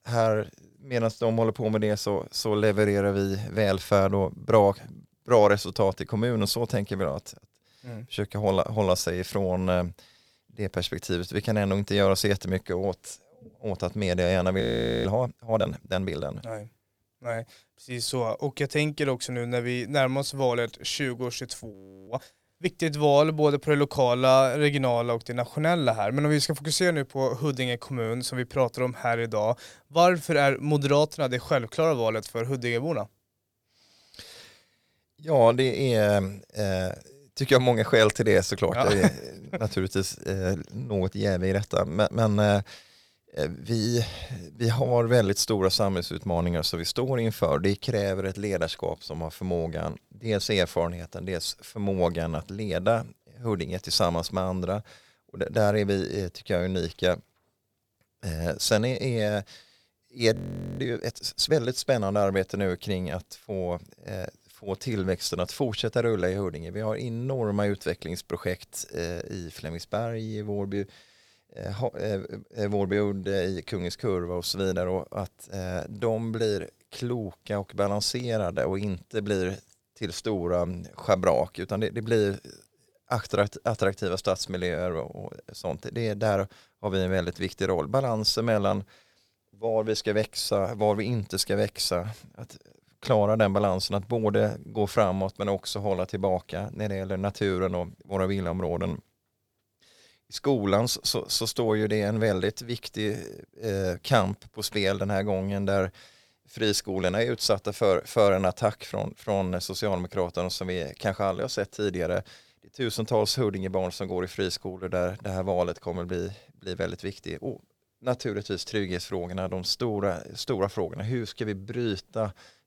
här Medan de håller på med det så, så levererar vi välfärd och bra, bra resultat i kommun och Så tänker vi då att, att mm. försöka hålla, hålla sig ifrån det perspektivet. Vi kan ändå inte göra så jättemycket åt, åt att media gärna vill ha, ha den, den bilden. Nej, nej, precis så. Och jag tänker också nu när vi närmar oss valet 2022, viktigt val både på det lokala, regionala och det nationella här. Men om vi ska fokusera nu på Huddinge kommun som vi pratar om här idag, varför är Moderaterna det självklara valet för Huddingeborna? Ja, det är eh, jag tycker jag många skäl till det såklart. Ja. Det är naturligtvis något jävligt i detta. Men, men vi, vi har väldigt stora samhällsutmaningar som vi står inför. Det kräver ett ledarskap som har förmågan, dels erfarenheten, dels förmågan att leda Huddinge tillsammans med andra. Och där är vi, tycker jag, unika. Sen är, är det ju ett väldigt spännande arbete nu kring att få på tillväxten att fortsätta rulla i Huddinge. Vi har enorma utvecklingsprojekt i Flemingsberg, i Vårby Udde, i Kungens Kurva och så vidare och att de blir kloka och balanserade och inte blir till stora schabrak utan det blir attraktiva stadsmiljöer och sånt. Det är där har vi en väldigt viktig roll. Balansen mellan var vi ska växa, var vi inte ska växa klara den balansen att både gå framåt men också hålla tillbaka när det gäller naturen och våra områden I skolan så, så står ju det en väldigt viktig kamp på spel den här gången där friskolorna är utsatta för, för en attack från, från Socialdemokraterna som vi kanske aldrig har sett tidigare. Det är Tusentals Huddinge-barn som går i friskolor där det här valet kommer bli, bli väldigt viktigt. Oh naturligtvis trygghetsfrågorna, de stora, stora frågorna. Hur ska vi bryta,